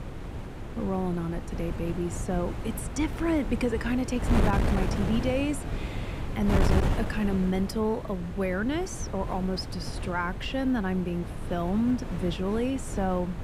We're rolling on it today, baby. So it's different because it kind of takes me back to my TV days. And there's a, a kind of mental awareness or almost distraction that I'm being filmed visually. So